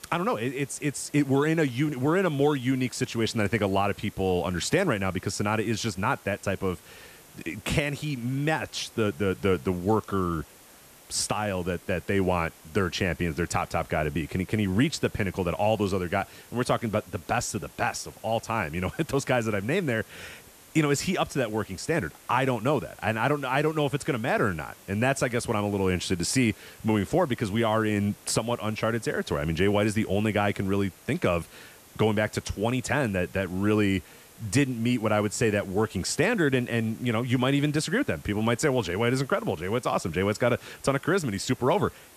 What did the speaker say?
I don't know it, it's it's it. we're in a un- we're in a more unique situation that I think a lot of people understand right now because Sonata is just not that type of can he match the the the the worker. Style that that they want their champions, their top top guy to be. Can he can he reach the pinnacle that all those other guys? And we're talking about the best of the best of all time. You know, those guys that I've named there. You know, is he up to that working standard? I don't know that, and I don't I don't know if it's going to matter or not. And that's I guess what I'm a little interested to see moving forward because we are in somewhat uncharted territory. I mean, Jay White is the only guy I can really think of. Going back to 2010, that that really didn't meet what I would say that working standard, and and you know you might even disagree with them. People might say, well, Jay White is incredible. Jay White's awesome. Jay White's got a ton of charisma. And he's super over.